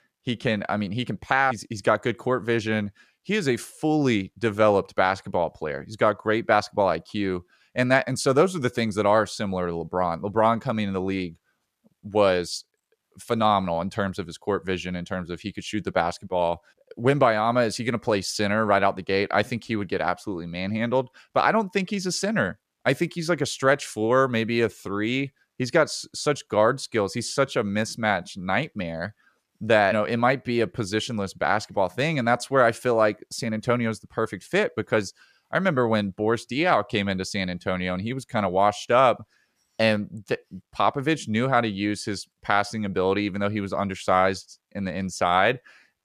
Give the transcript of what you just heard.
he can i mean he can pass he's, he's got good court vision he is a fully developed basketball player he's got great basketball iq and that and so those are the things that are similar to lebron lebron coming in the league was phenomenal in terms of his court vision in terms of he could shoot the basketball Wimbiama is he going to play center right out the gate? I think he would get absolutely manhandled, but I don't think he's a center. I think he's like a stretch four, maybe a three. He's got s- such guard skills. He's such a mismatch nightmare that you know, it might be a positionless basketball thing, and that's where I feel like San Antonio is the perfect fit because I remember when Boris Diaw came into San Antonio and he was kind of washed up, and th- Popovich knew how to use his passing ability, even though he was undersized in the inside.